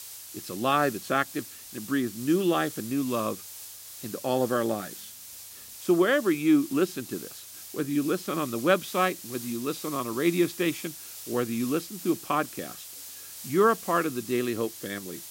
It's alive, it's active, and it breathes new life and new love into all of our lives. So, wherever you listen to this, whether you listen on the website, whether you listen on a radio station, whether you listen through a podcast, you're a part of the Daily Hope family,